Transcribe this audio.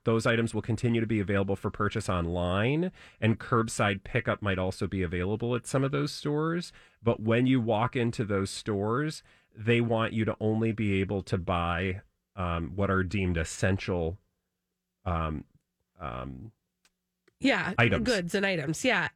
those items will continue to be available for purchase online, and curbside pickup might also be available at some of those stores. But when you walk into those stores, they want you to only be able to buy um, what are deemed essential. Um, um yeah, items. goods and items. Yeah,